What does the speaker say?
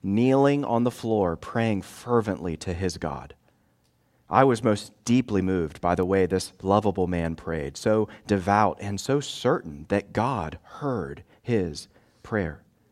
kneeling on the floor, praying fervently to his God. I was most deeply moved by the way this lovable man prayed, so devout and so certain that God heard his prayer.